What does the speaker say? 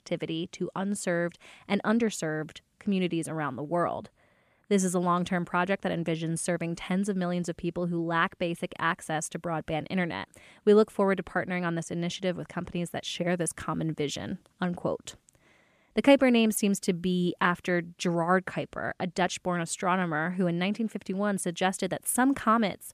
to unserved and underserved communities around the world. This is a long term project that envisions serving tens of millions of people who lack basic access to broadband internet. We look forward to partnering on this initiative with companies that share this common vision. Unquote. The Kuiper name seems to be after Gerard Kuiper, a Dutch born astronomer who in 1951 suggested that some comets